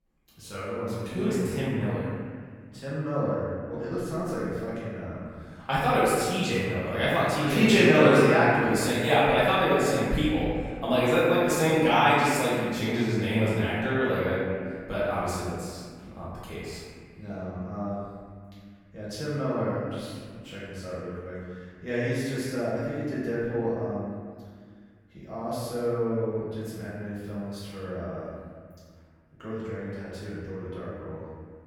So everyone was like, "Who is a- Tim Miller?" tim miller well he looks sounds like a fucking um i thought it was tj miller like i thought tj no, miller is the actor were the same yeah but i thought they were the same people i'm like is that like the same guy just like he changes his name as an actor like i but obviously that's not the case no um yeah tim miller i'm just checking this out really quick yeah he's just uh, i think he did deadpool um he also did some animated films for uh the Girl with the dragon tattoo and Thor the dark world